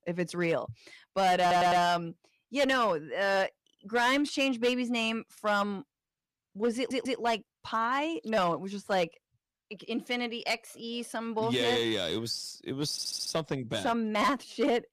if it's real but um you yeah, know uh grimes changed baby's name from was it like pie No, it was just like infinity X E some bullshit. Yeah, yeah, yeah, It was it was something bad. Some math shit,